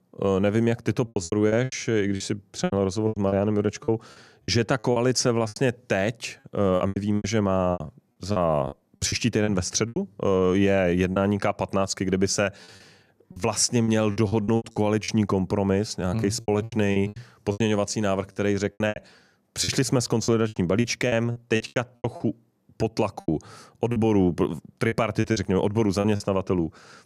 uh, nevím, jak ty to pozoruješ, i když si přenal rozhovor s Marianem Jodečkou, že ta koalice vlastně teď, uh, a my víme, že má za příští týden ve středu, uh, je jednání K15, kdyby se vlastně měl dohodnout koaliční kompromis, nějaký hmm. společný pozměňovací návrh, který řekne, přišli jsme s konsolidačním balíčkem, teďka trochu potlaku odborů, tripartity řekněme, odborů zaměstnavatelů,